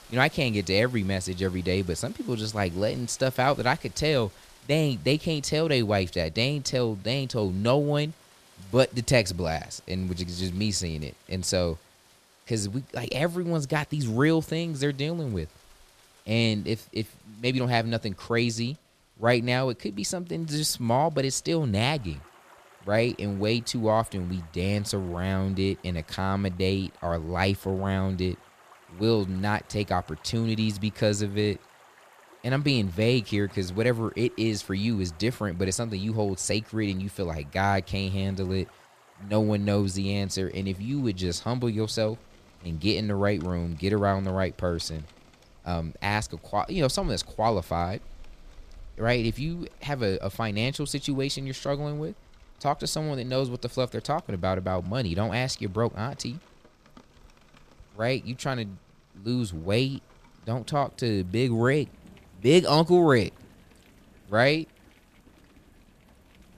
You know, I can't get to every message every day, but some people just like letting stuff out that I could tell. They ain't they can't tell their wife that they ain't tell they ain't told no one but the text blast, and which is just me seeing it. And so Cause we like everyone's got these real things they're dealing with. And if if maybe you don't have nothing crazy right now, it could be something just small, but it's still nagging. Right. And way too often we dance around it and accommodate our life around it. We'll not take opportunities because of it. And I'm being vague here because whatever it is for you is different, but it's something you hold sacred and you feel like God can't handle it. No one knows the answer. And if you would just humble yourself. And get in the right room. Get around the right person. Um, ask a you know someone that's qualified, right? If you have a, a financial situation you're struggling with, talk to someone that knows what the fluff they're talking about about money. Don't ask your broke auntie, right? You trying to lose weight? Don't talk to Big Rick, Big Uncle Rick, right?